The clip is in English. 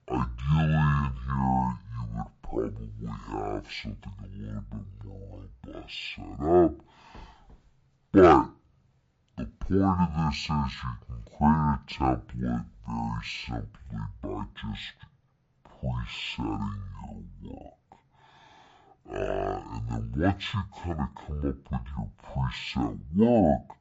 Ideally, in here, you would probably have something a little bit more robust set up, but the point of this is you can create a template very simply by just. Presetting your work. Uh, and then once you kind of come up with your preset work,